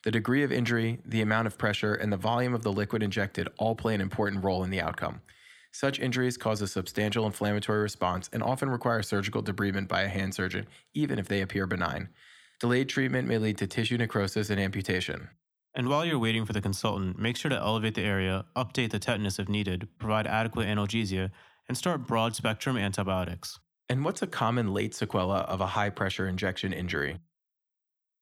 The degree of injury, the amount of pressure, and the volume of the liquid injected all play an important role in the outcome. Such injuries cause a substantial inflammatory response and often require surgical debridement by a hand surgeon, even if they appear benign. Delayed treatment may lead to tissue necrosis and amputation. And while you're waiting for the consultant, make sure to elevate the area, update the tetanus if needed, provide adequate analgesia. And start broad spectrum antibiotics. And what's a common late sequela of a high pressure injection injury?